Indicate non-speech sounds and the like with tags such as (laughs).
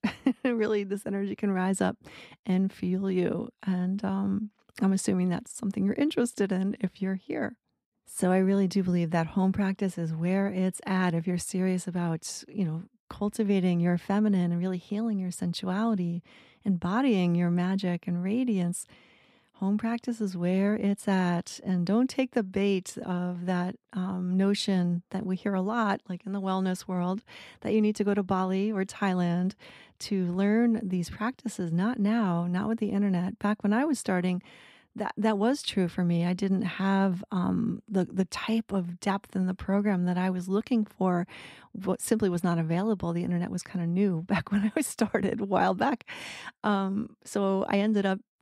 (laughs) really this energy can rise up and fuel you and um i'm assuming that's something you're interested in if you're here so i really do believe that home practice is where it's at if you're serious about you know cultivating your feminine and really healing your sensuality embodying your magic and radiance Home practice is where it's at, and don't take the bait of that um, notion that we hear a lot, like in the wellness world, that you need to go to Bali or Thailand to learn these practices. Not now, not with the internet. Back when I was starting, that that was true for me. I didn't have um, the, the type of depth in the program that I was looking for. What simply was not available. The internet was kind of new back when I started a while back. Um, so I ended up.